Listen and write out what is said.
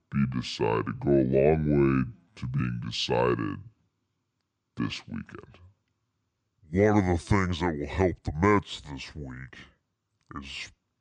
be decided. Go a long way to being decided this weekend. One of the things that will help the Mets this week is